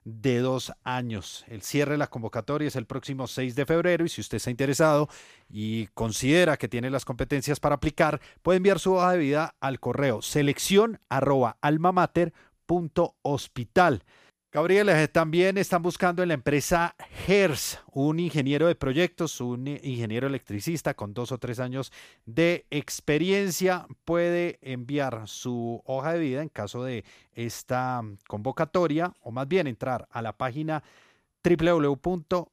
de dos años. El cierre de la convocatoria es el próximo 6 de febrero y si usted está interesado y considera que tiene las competencias para aplicar, puede enviar su hoja de vida al correo selección hospital. Gabriel, también están buscando en la empresa HERS, un ingeniero de proyectos, un ingeniero electricista con dos o tres años de experiencia puede enviar su hoja de vida en caso de esta convocatoria o más bien entrar a la página